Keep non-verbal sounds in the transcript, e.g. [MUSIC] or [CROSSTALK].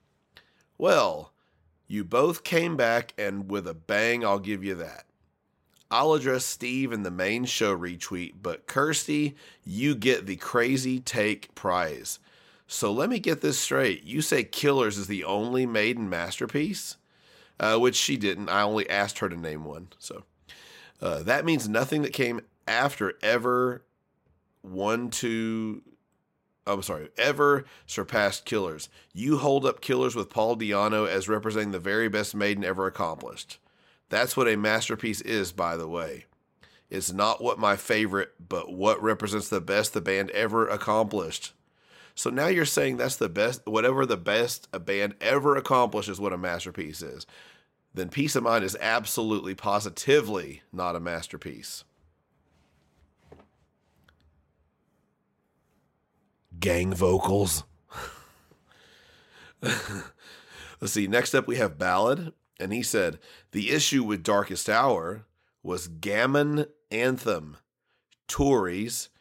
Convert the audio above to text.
well you both came back and with a bang i'll give you that i'll address steve in the main show retweet but kirsty you get the crazy take prize so let me get this straight you say killers is the only maiden masterpiece uh, which she didn't i only asked her to name one so uh, that means nothing that came after ever one two I'm sorry, ever surpassed Killers. You hold up Killers with Paul D'Anno as representing the very best Maiden ever accomplished. That's what a masterpiece is, by the way. It's not what my favorite, but what represents the best the band ever accomplished. So now you're saying that's the best, whatever the best a band ever accomplishes is what a masterpiece is. Then Peace of Mind is absolutely, positively not a masterpiece. Gang vocals [LAUGHS] Let's see, next up we have Ballad, and he said the issue with Darkest Hour was Gammon Anthem Tories